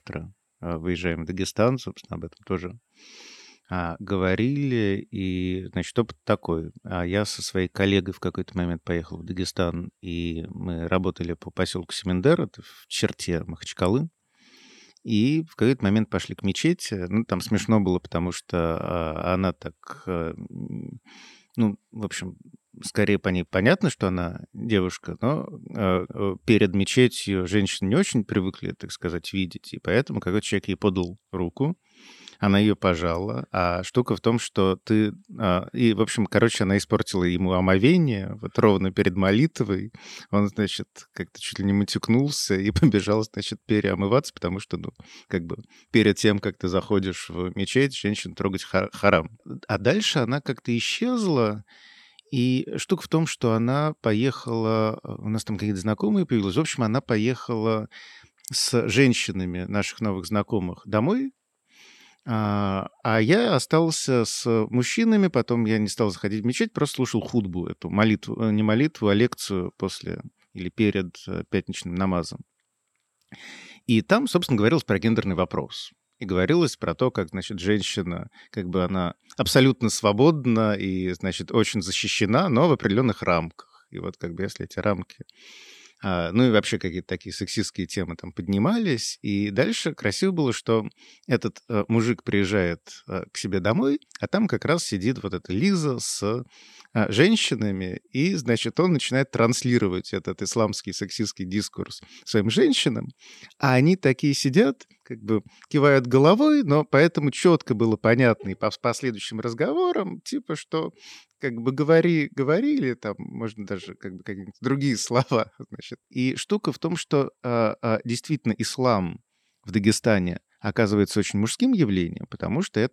выезжаем в Дагестан, собственно об этом тоже. А, говорили, и, значит, опыт такой а Я со своей коллегой в какой-то момент поехал в Дагестан И мы работали по поселку Семендер Это в черте Махачкалы И в какой-то момент пошли к мечети Ну, там смешно было, потому что она так Ну, в общем, скорее по ней понятно, что она девушка Но перед мечетью женщины не очень привыкли, так сказать, видеть И поэтому какой-то человек ей подал руку она ее пожала, а штука в том, что ты... А, и, в общем, короче, она испортила ему омовение. Вот ровно перед молитвой он, значит, как-то чуть ли не матюкнулся и побежал, значит, переомываться, потому что, ну, как бы, перед тем, как ты заходишь в мечеть, женщина трогать хар- харам. А дальше она как-то исчезла, и штука в том, что она поехала... У нас там какие-то знакомые появились. В общем, она поехала с женщинами наших новых знакомых домой, а я остался с мужчинами, потом я не стал заходить в мечеть, просто слушал худбу эту молитву, не молитву, а лекцию после или перед пятничным намазом. И там, собственно, говорилось про гендерный вопрос. И говорилось про то, как, значит, женщина, как бы она абсолютно свободна и, значит, очень защищена, но в определенных рамках. И вот как бы если эти рамки ну и вообще какие-то такие сексистские темы там поднимались. И дальше красиво было, что этот мужик приезжает к себе домой, а там как раз сидит вот эта Лиза с женщинами, и, значит, он начинает транслировать этот исламский сексистский дискурс своим женщинам, а они такие сидят, как бы кивают головой, но поэтому четко было понятно и по последующим разговорам, типа, что как бы говори, говорили там, можно даже как бы, какие-нибудь другие слова. Значит. И штука в том, что действительно ислам в Дагестане оказывается очень мужским явлением, потому что